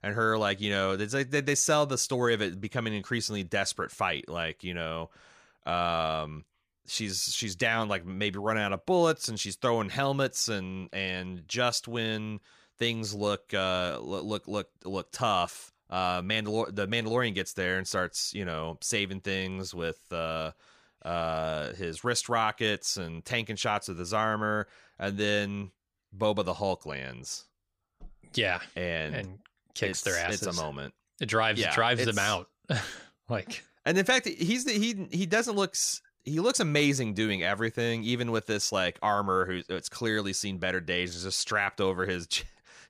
And her, like, you know, they, they, they sell the story of it becoming an increasingly desperate fight. Like, you know, um, she's she's down, like maybe running out of bullets, and she's throwing helmets, and and just when things look uh, look, look look look tough, uh Mandalor- the Mandalorian gets there and starts, you know, saving things with uh, uh, his wrist rockets and tanking shots with his armor, and then Boba the Hulk lands. Yeah. And, and- Kicks it's, their asses. It's a moment. It drives. Yeah, it drives them out. like, and in fact, he's the, he he doesn't looks He looks amazing doing everything. Even with this like armor, who's it's clearly seen better days. just strapped over his